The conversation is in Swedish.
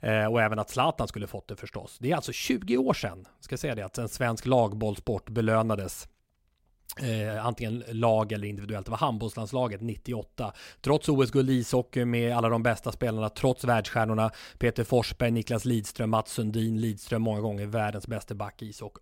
Eh, och även att Zlatan skulle fått det förstås. Det är alltså 20 år sedan, ska jag säga det, att en svensk lagbollsport belönades Eh, antingen lag eller individuellt. Det var Hamburgslandslaget 98. Trots OSG guld och med alla de bästa spelarna, trots världsstjärnorna. Peter Forsberg, Niklas Lidström, Mats Sundin, Lidström, många gånger världens bästa back i Och